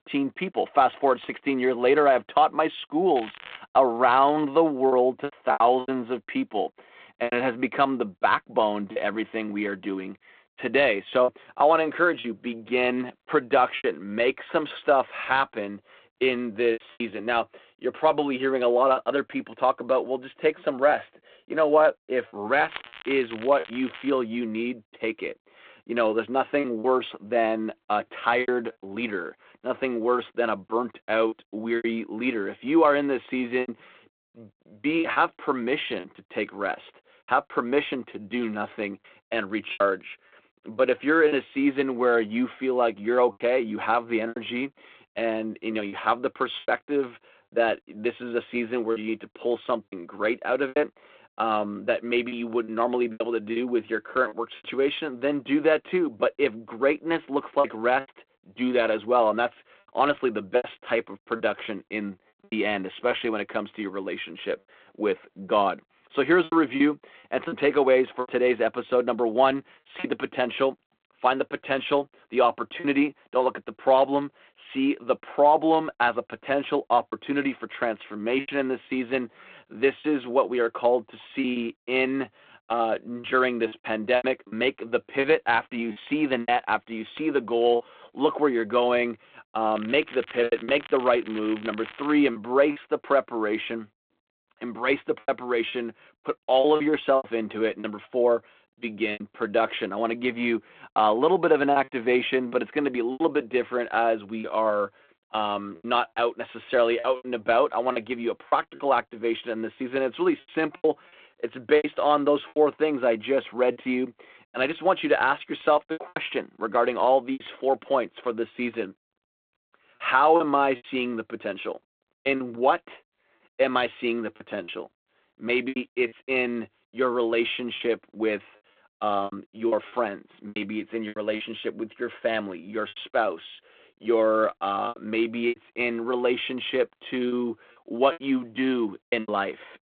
people. Fast forward 16 years later, I have taught my schools around the world to thousands of people. And it has become the backbone to everything we are doing today so i want to encourage you begin production make some stuff happen in this season now you're probably hearing a lot of other people talk about well just take some rest you know what if rest is what you feel you need take it you know there's nothing worse than a tired leader nothing worse than a burnt out weary leader if you are in this season be have permission to take rest have permission to do nothing and recharge but if you're in a season where you feel like you're okay you have the energy and you know you have the perspective that this is a season where you need to pull something great out of it um, that maybe you wouldn't normally be able to do with your current work situation then do that too but if greatness looks like rest do that as well and that's honestly the best type of production in the end especially when it comes to your relationship with god so here's a review and some takeaways for today's episode number one see the potential find the potential the opportunity don't look at the problem see the problem as a potential opportunity for transformation in this season this is what we are called to see in uh, during this pandemic make the pivot after you see the net after you see the goal look where you're going um, make the pivot make the right move number three embrace the preparation embrace the preparation put all of yourself into it number four begin production i want to give you a little bit of an activation but it's going to be a little bit different as we are um, not out necessarily out and about i want to give you a practical activation in this season it's really simple it's based on those four things i just read to you and i just want you to ask yourself the question regarding all these four points for this season how am i seeing the potential and what am i seeing the potential maybe it's in your relationship with um, your friends maybe it's in your relationship with your family your spouse your uh, maybe it's in relationship to what you do in life